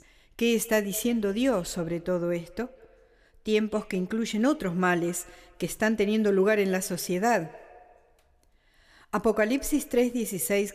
¿qué está diciendo Dios sobre todo esto? Tiempos que incluyen otros males que están teniendo lugar en la sociedad. Apocalipsis